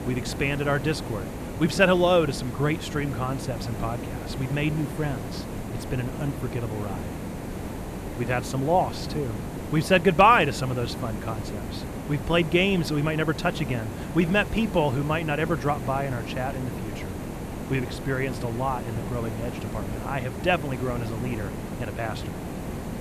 We've expanded our Discord. We've said hello to some great stream concepts and podcasts. We've made new friends. It's been an unforgettable ride. We've had some loss, too. We've said goodbye to some of those fun concepts. We've played games that we might never touch again. We've met people who might not ever drop by in our chat in the future. We've experienced a lot in the growing edge department. I have definitely grown as a leader and a pastor.